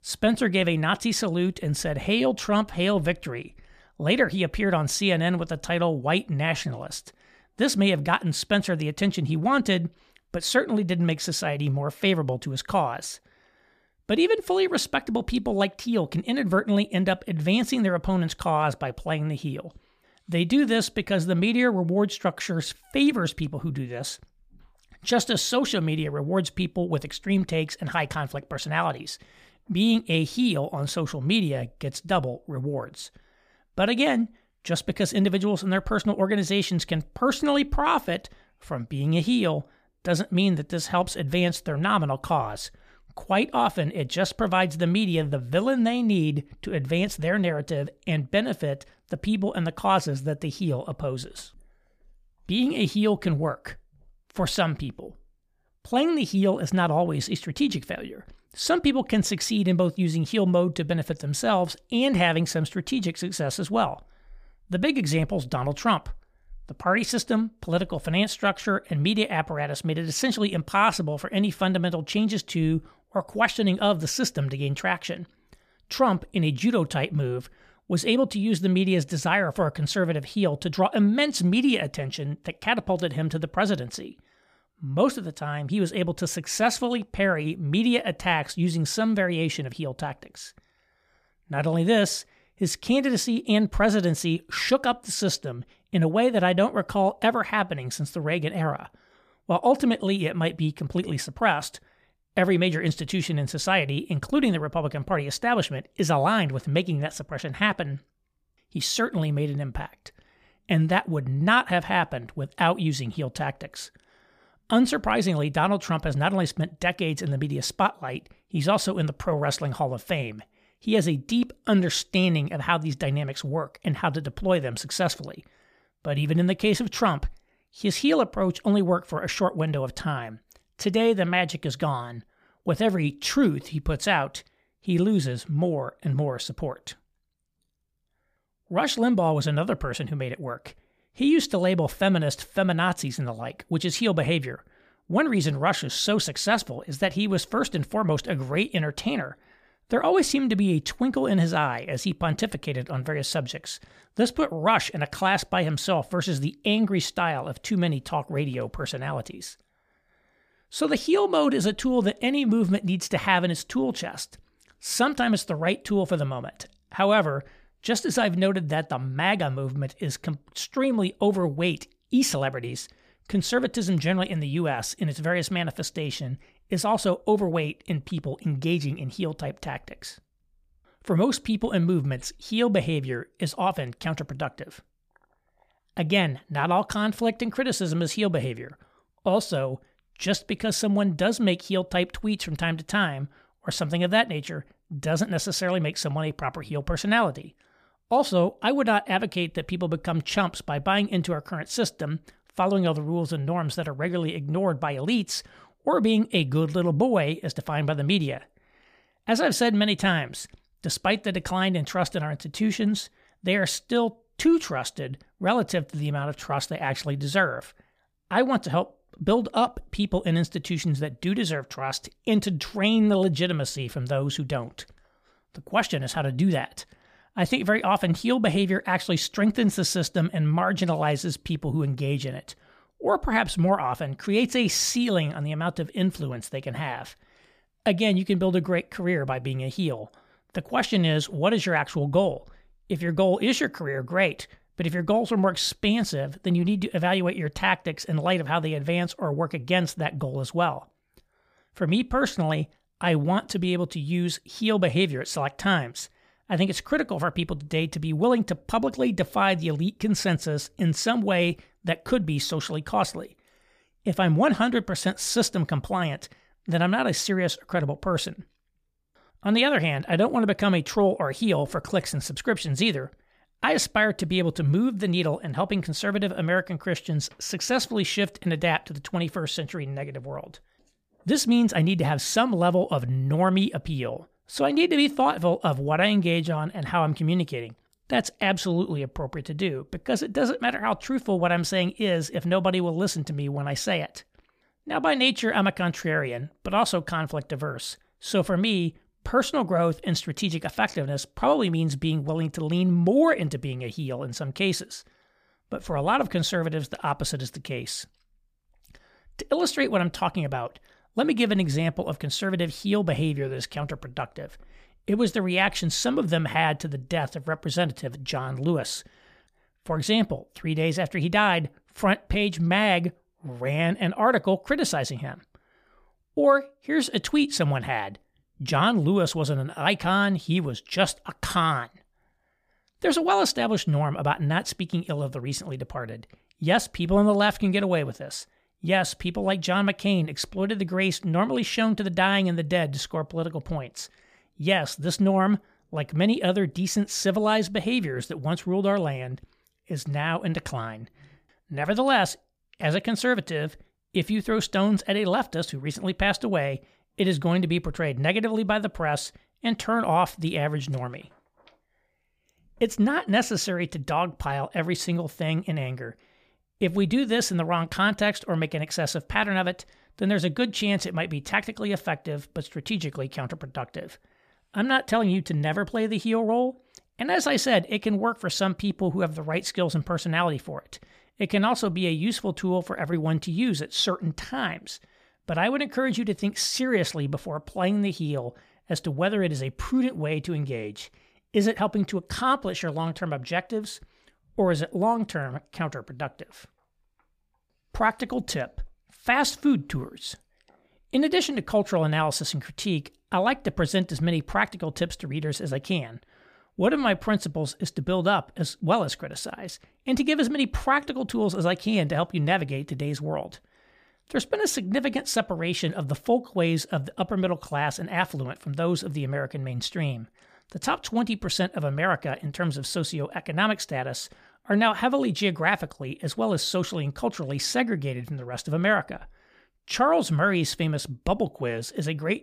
Spencer gave a Nazi salute and said, Hail Trump, Hail Victory. Later, he appeared on CNN with the title White Nationalist. This may have gotten Spencer the attention he wanted, but certainly didn't make society more favorable to his cause but even fully respectable people like teal can inadvertently end up advancing their opponent's cause by playing the heel they do this because the media reward structures favors people who do this just as social media rewards people with extreme takes and high conflict personalities being a heel on social media gets double rewards but again just because individuals and in their personal organizations can personally profit from being a heel doesn't mean that this helps advance their nominal cause Quite often, it just provides the media the villain they need to advance their narrative and benefit the people and the causes that the heel opposes. Being a heel can work. For some people. Playing the heel is not always a strategic failure. Some people can succeed in both using heel mode to benefit themselves and having some strategic success as well. The big example is Donald Trump. The party system, political finance structure, and media apparatus made it essentially impossible for any fundamental changes to, or questioning of the system to gain traction. Trump, in a judo type move, was able to use the media's desire for a conservative heel to draw immense media attention that catapulted him to the presidency. Most of the time, he was able to successfully parry media attacks using some variation of heel tactics. Not only this, his candidacy and presidency shook up the system in a way that I don't recall ever happening since the Reagan era. While ultimately it might be completely suppressed, Every major institution in society, including the Republican Party establishment, is aligned with making that suppression happen, he certainly made an impact. And that would not have happened without using heel tactics. Unsurprisingly, Donald Trump has not only spent decades in the media spotlight, he's also in the Pro Wrestling Hall of Fame. He has a deep understanding of how these dynamics work and how to deploy them successfully. But even in the case of Trump, his heel approach only worked for a short window of time. Today the magic is gone. With every truth he puts out, he loses more and more support. Rush Limbaugh was another person who made it work. He used to label feminist feminazis and the like, which is heel behavior. One reason Rush was so successful is that he was first and foremost a great entertainer. There always seemed to be a twinkle in his eye as he pontificated on various subjects. This put Rush in a class by himself versus the angry style of too many talk radio personalities. So the heel mode is a tool that any movement needs to have in its tool chest, sometimes it's the right tool for the moment. However, just as I've noted that the MAGA movement is com- extremely overweight e-celebrities, conservatism generally in the US in its various manifestation is also overweight in people engaging in heel-type tactics. For most people and movements, heel behavior is often counterproductive. Again, not all conflict and criticism is heel behavior. Also, just because someone does make heel type tweets from time to time, or something of that nature, doesn't necessarily make someone a proper heel personality. Also, I would not advocate that people become chumps by buying into our current system, following all the rules and norms that are regularly ignored by elites, or being a good little boy as defined by the media. As I've said many times, despite the decline in trust in our institutions, they are still too trusted relative to the amount of trust they actually deserve. I want to help. Build up people in institutions that do deserve trust and to drain the legitimacy from those who don't. The question is how to do that. I think very often heel behavior actually strengthens the system and marginalizes people who engage in it, or perhaps more often creates a ceiling on the amount of influence they can have. Again, you can build a great career by being a heel. The question is what is your actual goal? If your goal is your career, great. But if your goals are more expansive, then you need to evaluate your tactics in light of how they advance or work against that goal as well. For me personally, I want to be able to use heel behavior at select times. I think it's critical for people today to be willing to publicly defy the elite consensus in some way that could be socially costly. If I'm 100% system compliant, then I'm not a serious or credible person. On the other hand, I don't want to become a troll or heel for clicks and subscriptions either. I aspire to be able to move the needle in helping conservative American Christians successfully shift and adapt to the 21st century negative world. This means I need to have some level of normy appeal. So I need to be thoughtful of what I engage on and how I'm communicating. That's absolutely appropriate to do, because it doesn't matter how truthful what I'm saying is if nobody will listen to me when I say it. Now by nature, I'm a contrarian, but also conflict averse. So for me, Personal growth and strategic effectiveness probably means being willing to lean more into being a heel in some cases. But for a lot of conservatives, the opposite is the case. To illustrate what I'm talking about, let me give an example of conservative heel behavior that is counterproductive. It was the reaction some of them had to the death of Representative John Lewis. For example, three days after he died, front page MAG ran an article criticizing him. Or here's a tweet someone had. John Lewis wasn't an icon, he was just a con. There's a well established norm about not speaking ill of the recently departed. Yes, people on the left can get away with this. Yes, people like John McCain exploited the grace normally shown to the dying and the dead to score political points. Yes, this norm, like many other decent civilized behaviors that once ruled our land, is now in decline. Nevertheless, as a conservative, if you throw stones at a leftist who recently passed away, it is going to be portrayed negatively by the press and turn off the average normie. It's not necessary to dogpile every single thing in anger. If we do this in the wrong context or make an excessive pattern of it, then there's a good chance it might be tactically effective but strategically counterproductive. I'm not telling you to never play the heel role, and as I said, it can work for some people who have the right skills and personality for it. It can also be a useful tool for everyone to use at certain times. But I would encourage you to think seriously before playing the heel as to whether it is a prudent way to engage. Is it helping to accomplish your long term objectives, or is it long term counterproductive? Practical tip fast food tours. In addition to cultural analysis and critique, I like to present as many practical tips to readers as I can. One of my principles is to build up as well as criticize, and to give as many practical tools as I can to help you navigate today's world. There's been a significant separation of the folkways of the upper middle class and affluent from those of the American mainstream. The top 20% of America in terms of socioeconomic status are now heavily geographically, as well as socially and culturally segregated from the rest of America. Charles Murray's famous bubble quiz is a great